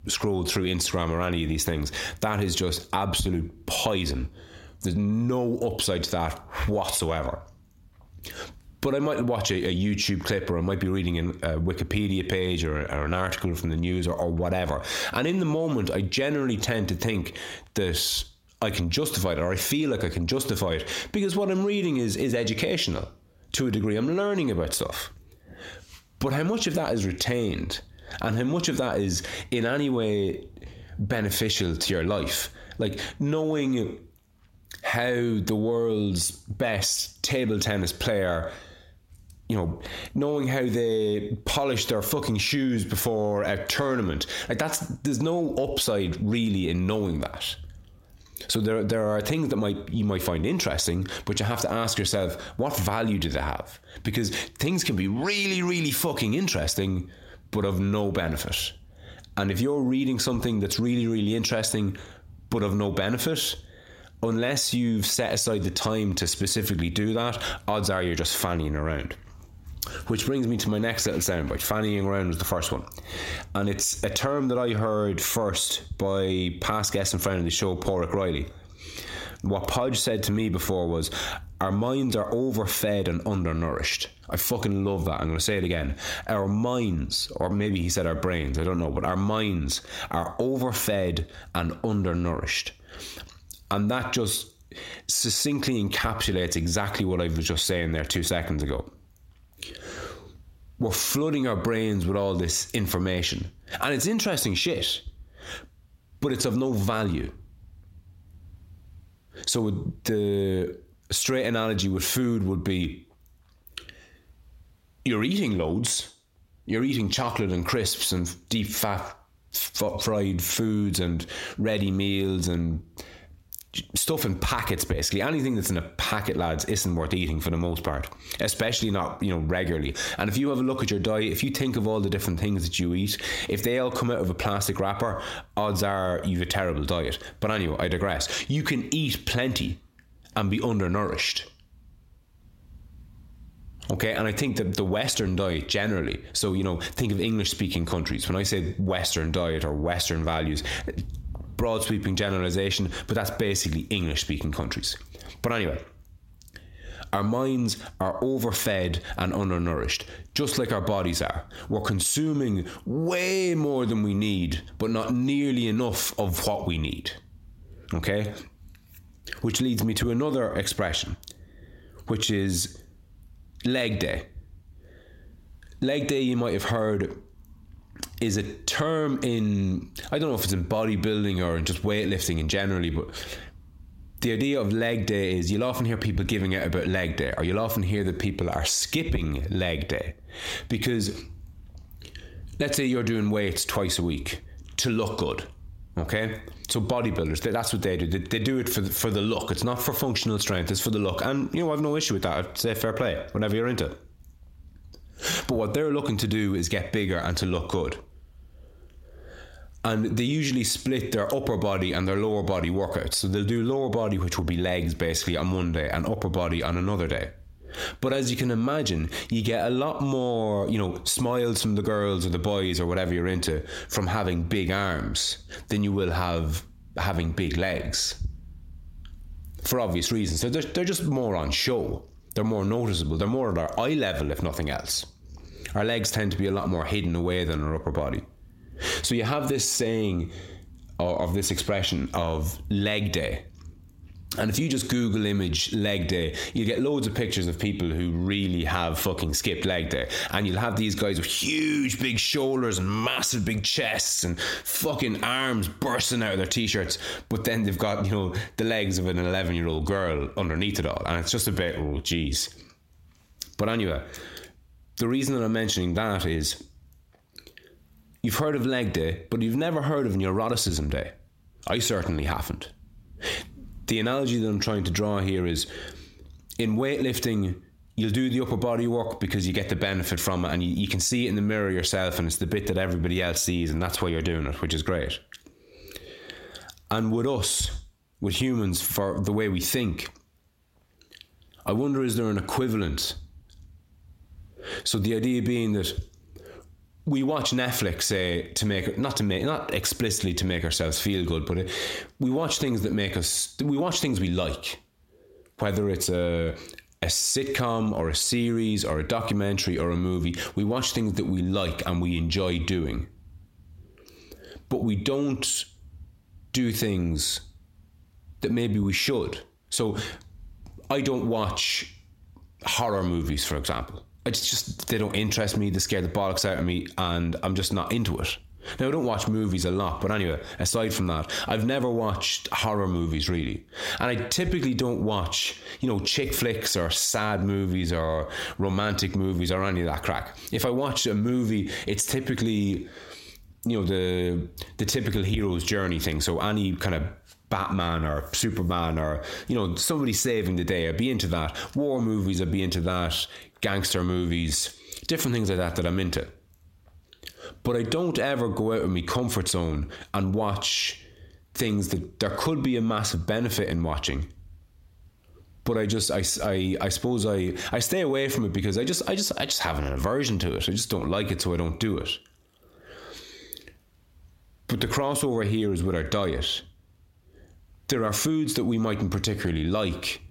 scroll through Instagram or any of these things. That is just absolute poison. There's no upside to that whatsoever. But I might watch a, a YouTube clip or I might be reading a, a Wikipedia page or, or an article from the news or, or whatever. And in the moment, I generally tend to think that I can justify it or I feel like I can justify it because what I'm reading is is educational to a degree. I'm learning about stuff. But how much of that is retained and how much of that is in any way beneficial to your life? Like knowing how the world's best table tennis player, you know, knowing how they polish their fucking shoes before a tournament, like that's there's no upside really in knowing that. So there there are things that might you might find interesting, but you have to ask yourself, what value do they have? Because things can be really, really fucking interesting, but of no benefit. And if you're reading something that's really, really interesting, but of no benefit, unless you've set aside the time to specifically do that, odds are you're just fannying around. Which brings me to my next little soundbite. Fannying around was the first one. And it's a term that I heard first by past guest and friend of the show, Porik Riley. What Podge said to me before was. Our minds are overfed and undernourished. I fucking love that. I'm going to say it again. Our minds, or maybe he said our brains, I don't know, but our minds are overfed and undernourished. And that just succinctly encapsulates exactly what I was just saying there two seconds ago. We're flooding our brains with all this information. And it's interesting shit, but it's of no value. So the. Straight analogy with food would be you're eating loads, you're eating chocolate and crisps and deep fat f- fried foods and ready meals and stuff in packets, basically. anything that's in a packet lads isn't worth eating for the most part, especially not you know regularly. And if you have a look at your diet, if you think of all the different things that you eat, if they all come out of a plastic wrapper, odds are you've a terrible diet. but anyway, I digress you can eat plenty. And be undernourished. Okay, and I think that the Western diet generally, so you know, think of English speaking countries. When I say Western diet or Western values, broad sweeping generalization, but that's basically English speaking countries. But anyway, our minds are overfed and undernourished, just like our bodies are. We're consuming way more than we need, but not nearly enough of what we need. Okay? Which leads me to another expression, which is leg day. Leg day, you might have heard is a term in I don't know if it's in bodybuilding or in just weightlifting in generally, but the idea of leg day is you'll often hear people giving out about leg day, or you'll often hear that people are skipping leg day. Because let's say you're doing weights twice a week to look good, okay? So bodybuilders—that's what they do. They do it for the look. It's not for functional strength. It's for the look. And you know, I've no issue with that. Say fair play. Whatever you're into. But what they're looking to do is get bigger and to look good. And they usually split their upper body and their lower body workouts. So they'll do lower body, which would be legs, basically, on one day, and upper body on another day. But as you can imagine, you get a lot more, you know, smiles from the girls or the boys or whatever you're into from having big arms. Then you will have having big legs for obvious reasons. They're, they're just more on show. They're more noticeable. They're more at our eye level, if nothing else. Our legs tend to be a lot more hidden away than our upper body. So you have this saying of, of this expression of leg day. And if you just Google image leg day, you'll get loads of pictures of people who really have fucking skipped leg day. And you'll have these guys with huge, big shoulders and massive, big chests and fucking arms bursting out of their t shirts. But then they've got, you know, the legs of an 11 year old girl underneath it all. And it's just a bit, oh, geez. But anyway, the reason that I'm mentioning that is you've heard of leg day, but you've never heard of neuroticism day. I certainly haven't. The analogy that I'm trying to draw here is, in weightlifting, you'll do the upper body work because you get the benefit from it, and you, you can see it in the mirror yourself, and it's the bit that everybody else sees, and that's why you're doing it, which is great. And with us, with humans, for the way we think, I wonder: is there an equivalent? So the idea being that we watch Netflix, say, to make not to make not explicitly to make ourselves feel good, but. It, we watch things that make us, we watch things we like, whether it's a, a sitcom or a series or a documentary or a movie. We watch things that we like and we enjoy doing. But we don't do things that maybe we should. So I don't watch horror movies, for example. It's just, they don't interest me, they scare the bollocks out of me, and I'm just not into it. Now, I don't watch movies a lot, but anyway, aside from that, I've never watched horror movies, really. And I typically don't watch, you know, chick flicks or sad movies or romantic movies or any of that crack. If I watch a movie, it's typically, you know, the, the typical hero's journey thing. So any kind of Batman or Superman or, you know, somebody saving the day, I'd be into that. War movies, I'd be into that. Gangster movies, different things like that that I'm into. But I don't ever go out of my comfort zone and watch things that there could be a massive benefit in watching. But I just, I, I, I, suppose I, I stay away from it because I just, I just, I just have an aversion to it. I just don't like it, so I don't do it. But the crossover here is with our diet. There are foods that we mightn't particularly like,